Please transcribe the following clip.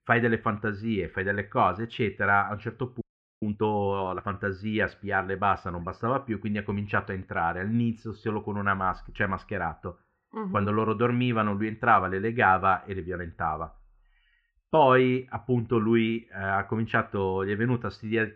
fai delle fantasie, fai delle cose, eccetera, a un certo punto la fantasia, a spiarle basta, non bastava più, quindi ha cominciato a entrare, all'inizio solo con una maschera, cioè mascherato. Uh-huh. Quando loro dormivano, lui entrava, le legava e le violentava. Poi, appunto, lui ha cominciato, gli è venuta a idea